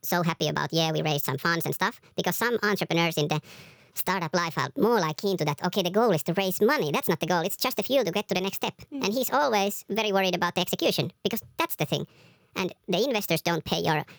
so happy about, yeah, we raised some funds and stuff because some entrepreneurs in the startup life are more like keen to that. okay, the goal is to raise money. That's not the goal. It's just a fuel to get to the next step. Mm. And he's always very worried about the execution because that's the thing. And the investors don't pay your,